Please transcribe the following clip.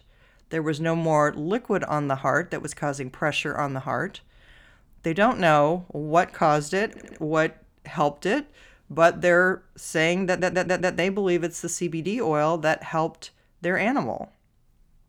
There was no more liquid on the heart that was causing pressure on the heart. They don't know what caused it, what helped it, but they're saying that they believe it's the CBD oil that helped their animal.